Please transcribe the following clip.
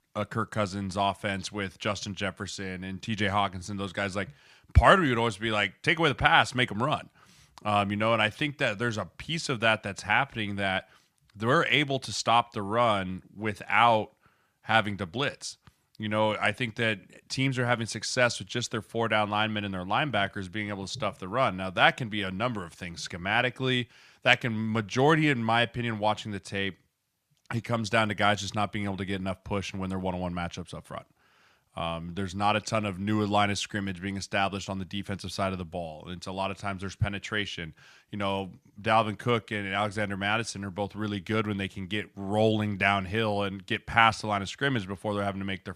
a Kirk Cousins offense with Justin Jefferson and TJ Hawkinson, those guys. Like, part of you would always be like, take away the pass, make them run, um, you know, and I think that there's a piece of that that's happening that. They're able to stop the run without having to blitz. You know, I think that teams are having success with just their four down linemen and their linebackers being able to stuff the run. Now that can be a number of things schematically, that can majority in my opinion watching the tape, it comes down to guys just not being able to get enough push and win their one on one matchups up front. Um, there's not a ton of new line of scrimmage being established on the defensive side of the ball. It's a lot of times there's penetration. You know, Dalvin Cook and Alexander Madison are both really good when they can get rolling downhill and get past the line of scrimmage before they're having to make their